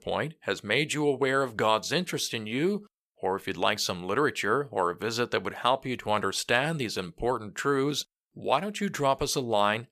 has made you aware of God's interest in you, or if you'd like some literature or a visit that would help you to understand these important truths, why don't you drop us a line